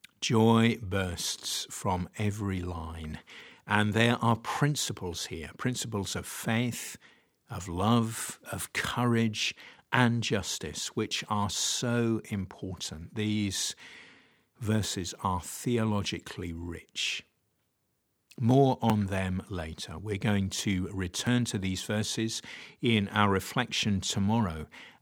Joy bursts from every line, and there are principles here principles of faith, of love, of courage. And justice, which are so important. These verses are theologically rich. More on them later. We're going to return to these verses in our reflection tomorrow